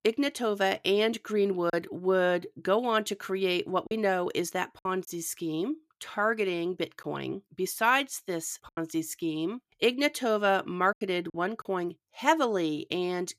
Ignatova and Greenwood would go on to create what we know is that Ponzi scheme targeting Bitcoin. Besides this Ponzi scheme, Ignatova marketed one coin heavily and